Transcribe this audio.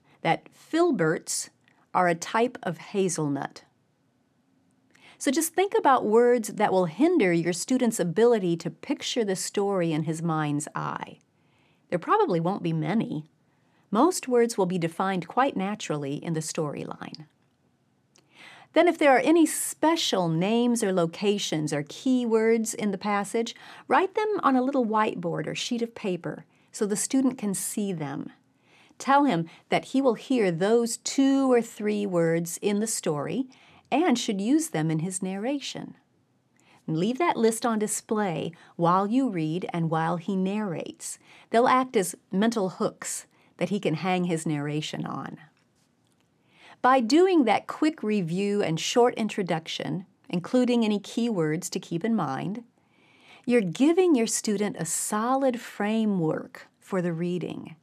that filberts are a type of hazelnut. So just think about words that will hinder your student's ability to picture the story in his mind's eye. There probably won't be many. Most words will be defined quite naturally in the storyline. Then, if there are any special names or locations or keywords in the passage, write them on a little whiteboard or sheet of paper so the student can see them. Tell him that he will hear those two or three words in the story and should use them in his narration. And leave that list on display while you read and while he narrates. They'll act as mental hooks that he can hang his narration on. By doing that quick review and short introduction, including any keywords to keep in mind, you're giving your student a solid framework for the reading.